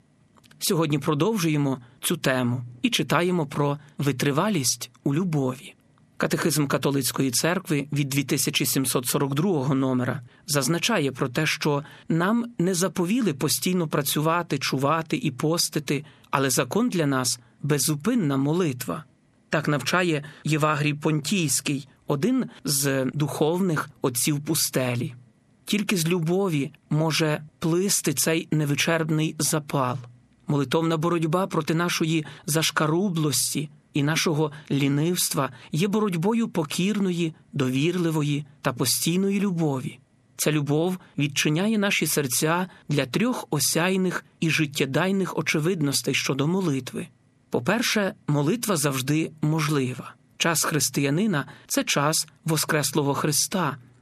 Сьогодні продовжуємо цю тему і читаємо про витривалість у любові. Катехизм Католицької церкви від 2742 номера зазначає про те, що нам не заповіли постійно працювати, чувати і постити, але закон для нас безупинна молитва. Так навчає Євагрій Понтійський, один з духовних отців пустелі. Тільки з любові може плисти цей невичерпний запал. Молитовна боротьба проти нашої зашкарублості і нашого лінивства є боротьбою покірної, довірливої та постійної любові. Ця любов відчиняє наші серця для трьох осяйних і життєдайних очевидностей щодо молитви. По перше, молитва завжди можлива. Час християнина це час Воскреслого Христа,